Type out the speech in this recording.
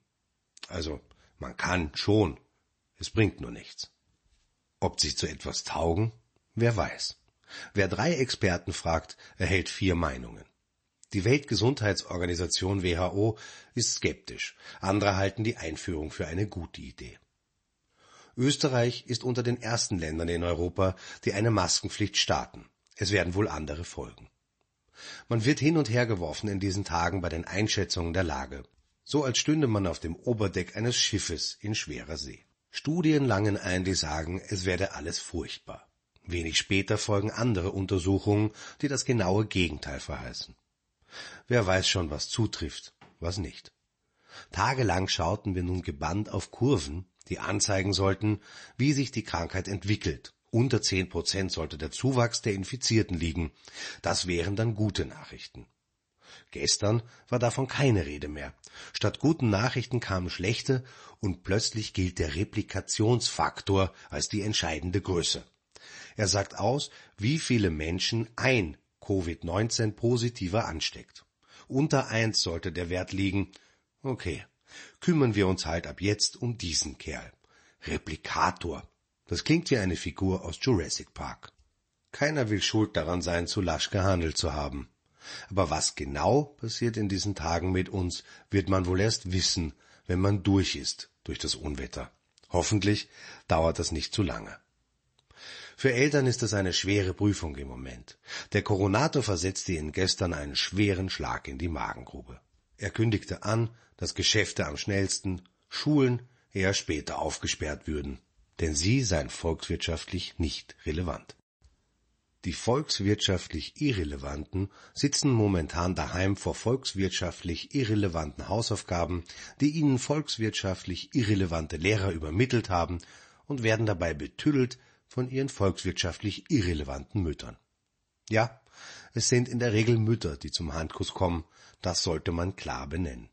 Also, man kann schon. Es bringt nur nichts. Ob sie zu etwas taugen? Wer weiß. Wer drei Experten fragt, erhält vier Meinungen. Die Weltgesundheitsorganisation WHO ist skeptisch. Andere halten die Einführung für eine gute Idee. Österreich ist unter den ersten Ländern in Europa, die eine Maskenpflicht starten. Es werden wohl andere folgen. Man wird hin und her geworfen in diesen Tagen bei den Einschätzungen der Lage. So als stünde man auf dem Oberdeck eines Schiffes in schwerer See. Studien langen ein, die sagen, es werde alles furchtbar. Wenig später folgen andere Untersuchungen, die das genaue Gegenteil verheißen. Wer weiß schon, was zutrifft, was nicht. Tagelang schauten wir nun gebannt auf Kurven, die anzeigen sollten, wie sich die Krankheit entwickelt. Unter zehn Prozent sollte der Zuwachs der Infizierten liegen. Das wären dann gute Nachrichten. Gestern war davon keine Rede mehr. Statt guten Nachrichten kamen schlechte, und plötzlich gilt der Replikationsfaktor als die entscheidende Größe. Er sagt aus, wie viele Menschen ein Covid-19 positiver ansteckt. Unter eins sollte der Wert liegen. Okay, kümmern wir uns halt ab jetzt um diesen Kerl. Replikator. Das klingt wie eine Figur aus Jurassic Park. Keiner will schuld daran sein, zu lasch gehandelt zu haben. Aber was genau passiert in diesen Tagen mit uns, wird man wohl erst wissen, wenn man durch ist durch das Unwetter. Hoffentlich dauert das nicht zu lange. Für Eltern ist das eine schwere Prüfung im Moment. Der Coronator versetzte ihnen gestern einen schweren Schlag in die Magengrube. Er kündigte an, dass Geschäfte am schnellsten, Schulen eher später aufgesperrt würden, denn sie seien volkswirtschaftlich nicht relevant. Die volkswirtschaftlich irrelevanten sitzen momentan daheim vor volkswirtschaftlich irrelevanten Hausaufgaben, die ihnen volkswirtschaftlich irrelevante Lehrer übermittelt haben und werden dabei betüdelt, von ihren volkswirtschaftlich irrelevanten Müttern. Ja, es sind in der Regel Mütter, die zum Handkuss kommen, das sollte man klar benennen.